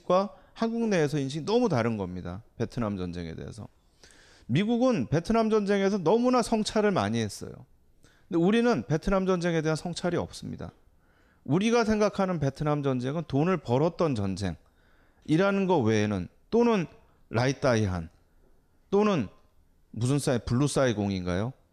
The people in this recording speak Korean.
한국 내에서 인식이 너무 다른 겁니다. 베트남 전쟁에 대해서. 미국은 베트남 전쟁에서 너무나 성찰을 많이 했어요. 근데 우리는 베트남 전쟁에 대한 성찰이 없습니다. 우리가 생각하는 베트남 전쟁은 돈을 벌었던 전쟁, 이라는 거 외에는 또는 라이타이한 또는 무슨 사이 블루 사이 공인가요?